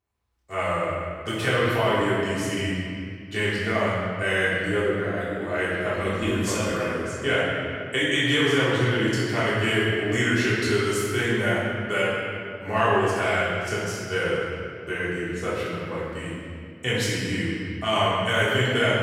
Uh, the Kevin Foggy of DC, James Gunn, and the other guy who I have no Peter clue who the fuck that guy is. Yeah. It, it gave us the opportunity to kind of give leadership to this thing that, that Marvel has had since uh, the, the inception of like the MCU. Um, and I think that